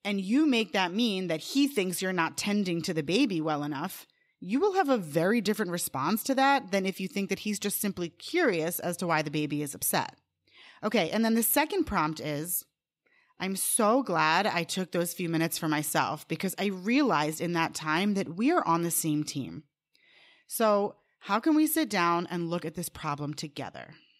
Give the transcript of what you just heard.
And you make that mean that he thinks you're not tending to the baby well enough. You will have a very different response to that than if you think that he's just simply curious as to why the baby is upset. Okay, and then the second prompt is I'm so glad I took those few minutes for myself because I realized in that time that we are on the same team. So, how can we sit down and look at this problem together?